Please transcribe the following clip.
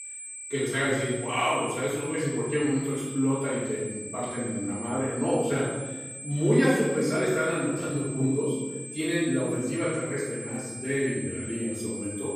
que les haga decir, wow, o sea, esos güeyes en cualquier momento explotan y te parten en la madre. No, o sea, muy a su pesar están anotando puntos, tienen la ofensiva terrestre más débil de la liga en este momento